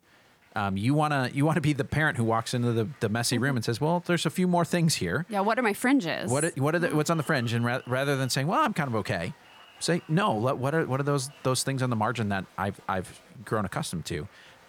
you wanna you wanna be the parent who walks into the, the messy room and says well there's a few more things here yeah what are my fringes what are, what are the, what's on the fringe and ra- rather than saying well I'm kind of okay say no what are what are those those things on the margin that I've I've grown accustomed to.